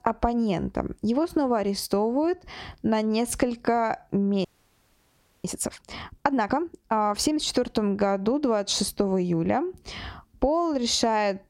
оппонента. Его снова арестовывают на несколько месяцев. Однако в 1974 году, 26 июля, Пол решает